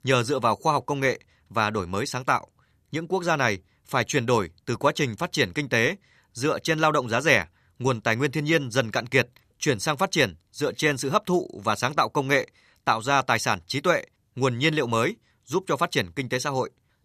nhờ dựa vào khoa học công nghệ và đổi mới sáng tạo những quốc gia này phải chuyển đổi từ quá trình phát triển kinh tế dựa trên lao động giá rẻ nguồn tài nguyên thiên nhiên dần cạn kiệt chuyển sang phát triển dựa trên sự hấp thụ và sáng tạo công nghệ tạo ra tài sản trí tuệ nguồn nhiên liệu mới giúp cho phát triển kinh tế xã hội